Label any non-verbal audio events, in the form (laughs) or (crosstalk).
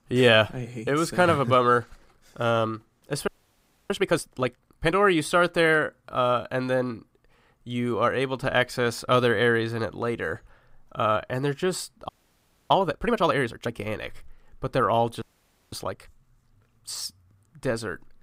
Yeah. I hate it was sand. kind of a bummer. (laughs) um, especially because, like, Pandora, you start there, uh, and then you are able to access other areas in it later. Uh, and they're just, all of that pretty much all the areas are gigantic, but they're all just, like, s- desert.